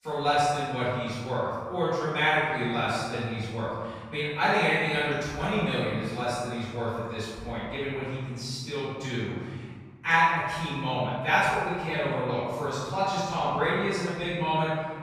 for less than what he's worth or dramatically less than he's worth? I mean, I think anything under 20 million is less than he's worth at this point given what he can still do at a key moment. That's what we can't overlook. For as clutch as Tom Brady is in a big moment,